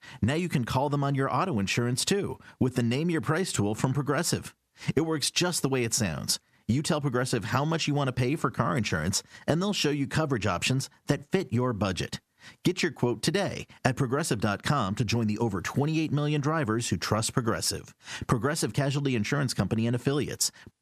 Now you can call them on your auto insurance too with the Name Your Price tool from Progressive. It works just the way it sounds. You tell Progressive how much you want to pay for car insurance, and they'll show you coverage options that fit your budget. Get your quote today at progressive.com to join the over 28 million drivers who trust Progressive. Progressive Casualty Insurance Company and Affiliates.